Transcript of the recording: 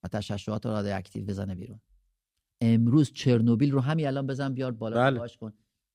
و تشعشعات رادیواکتیو بزنه بیرون امروز چرنوبیل رو همین الان بزن بیار بالا بله. باش کن